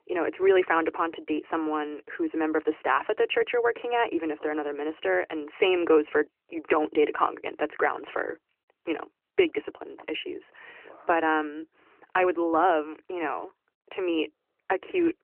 you know it's really frowned upon to date someone who's a member of the staff at the church you're working at even if they're wow. another minister and same goes for you don't date a congregant that's grounds for you know big discipline issues wow. but um I would love, you know, to meet a cute